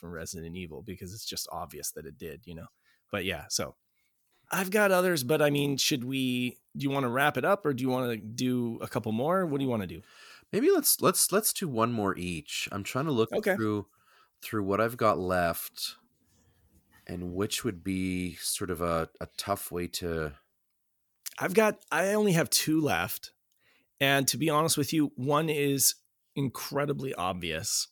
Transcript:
resident evil because it's just obvious that it did you know but yeah so i've got others but i mean should we do you want to wrap it up or do you want to do a couple more what do you want to do maybe let's let's let's do one more each i'm trying to look okay. through through what i've got left and which would be sort of a, a tough way to i've got i only have two left and to be honest with you one is incredibly obvious